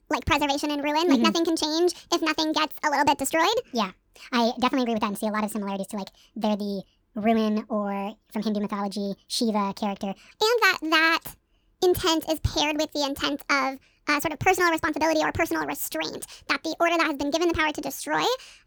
like preservation and ruin like mm-hmm. nothing can change if nothing gets a little bit destroyed yeah i definitely agree with that and see a lot of similarities to like they're the ruin or from hindu mythology shiva character and that that intent is paired with the intent of a sort of personal responsibility or personal restraint that the order that has been given the power to destroy